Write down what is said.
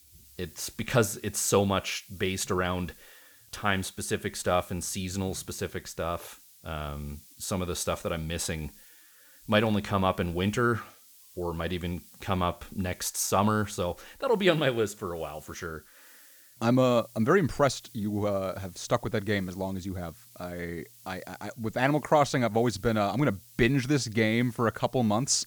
it's because it's so much based around time specific stuff and seasonal specific stuff. Um, some of the stuff that I'm missing might only come up in winter or might even come up next summer. So that'll be on my list for a while for sure. I'm uh, I'm very impressed. You uh, have stuck with that game as long as you have. I. I. I with Animal Crossing, I've always been. A, I'm going to binge this game for a couple months,